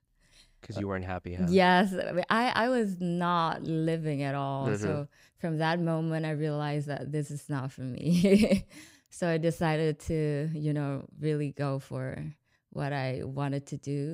because you weren't happy. Huh? Yes, I, I was not living at all. Mm-hmm. so from that moment, I realized that this is not for me. so I decided to you know really go for what I wanted to do,